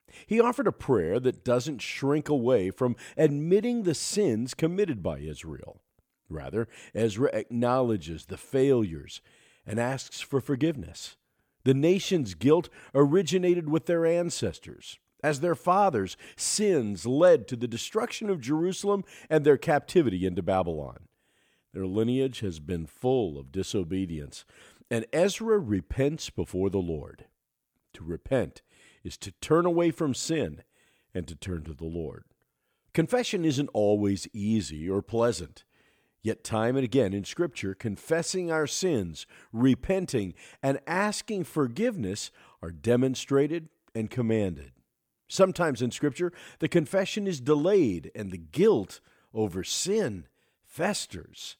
He offered a prayer that doesn't shrink away from admitting the sins committed by Israel. Rather, Ezra acknowledges the failures and asks for forgiveness. The nation's guilt originated with their ancestors, as their fathers' sins led to the destruction of Jerusalem and their captivity into Babylon. Their lineage has been full of disobedience, and Ezra repents before the Lord to repent is to turn away from sin and to turn to the Lord. Confession isn't always easy or pleasant. Yet time and again in scripture confessing our sins, repenting and asking forgiveness are demonstrated and commanded. Sometimes in scripture the confession is delayed and the guilt over sin festers.